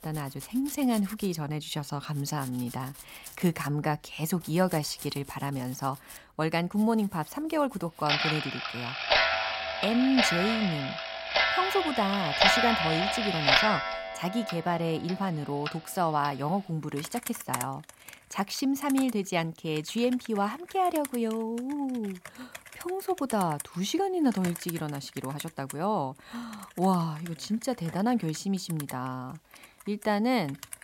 아주 생생한 후기 전해주셔서 감사합니다. 그 감각 계속 이어가시기를 바라면서 월간 굿모닝팝 3개월 구독권 보내드릴게요. MJ님, 평소보다 2시간 더 일찍 일어나서 자기 개발의 일환으로 독서와 영어 공부를 시작했어요. 작심 3일 되지 않게 GMP와 함께 하려구요. 평소보다 (2시간이나) 더 일찍 일어나시기로 하셨다고요와 이거 진짜 대단한 결심이십니다 일단은